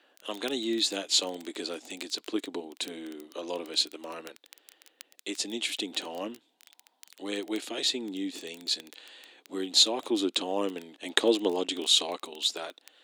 and I'm going to use that song because I think it's applicable to a lot of us at the moment. It's an interesting time we're we're facing new things and we're in cycles of time and, and cosmological cycles that